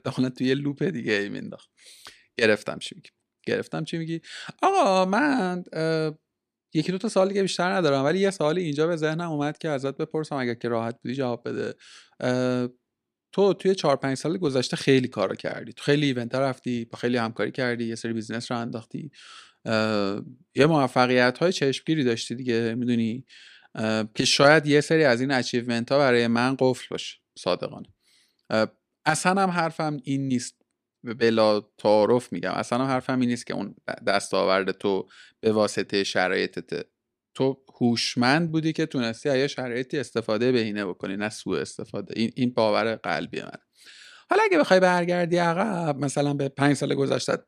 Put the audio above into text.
توی یه لوپ دیگه ای مینداخت گرفتم چی میگی گرفتم چی میگی آقا من اه... یکی دو تا سالی دیگه بیشتر ندارم ولی یه سالی اینجا به ذهنم اومد که ازت بپرسم اگر که راحت بودی جواب بده اه... تو توی چهار پنج سال گذشته خیلی کار رو کردی تو خیلی ایونت رفتی با خیلی همکاری کردی یه سری بیزینس رو انداختی اه... یه موفقیت های چشمگیری داشتی دیگه میدونی Uh, که شاید یه سری از این اچیومنت ها برای من قفل باشه صادقانه uh, اصلا هم حرفم این نیست به بلا تعارف میگم اصلا هم حرفم این نیست که اون دستاورد تو به واسطه شرایطت تو هوشمند بودی که تونستی از شرایطی استفاده بهینه بکنی نه سوء استفاده این،, این باور قلبی من حالا اگه بخوای برگردی عقب مثلا به پنج سال